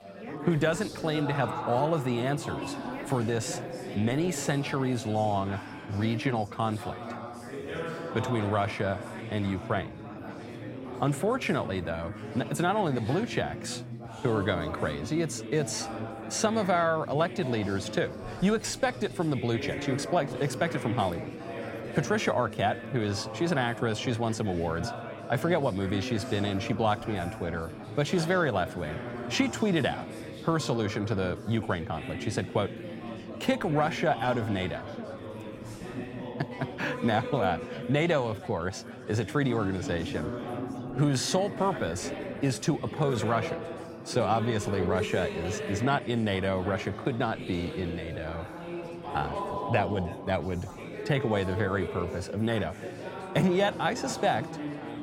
who doesn't claim to have all of the answers for this. Many centuries-long regional conflict between Russia and Ukraine. Unfortunately, though, it's not only the blue checks who are going crazy, it's it's some of our elected leaders too. You expect it from the blue checks, you expect expect it from Hollywood. Patricia Arquette, who is she's an actress, she's won some awards, I forget what movies she's been in, she blocked me on Twitter, but she's very left-wing. She tweeted out her solution to the Ukraine conflict. She said, quote, Kick Russia out of NATO. now, uh, NATO, of course, is a treaty organization whose sole purpose is to oppose Russia. So obviously, Russia is, is not in NATO. Russia could not be in NATO. Uh, that, would, that would take away the very purpose of NATO. And yet, I suspect